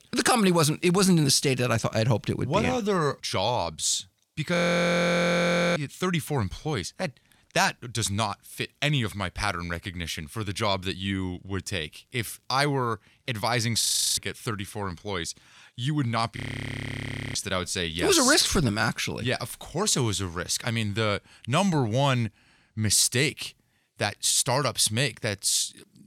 the company wasn't it wasn't in the state that I thought I'd hoped it would what be what other jobs because 34 employees had that does not fit any of my pattern recognition for the job that you would take. If I were advising Snowflake at 34 employees, you would not be choice that I would say yes. It was a risk for them, actually. Yeah, of course it was a risk. I mean, the number one mistake that startups make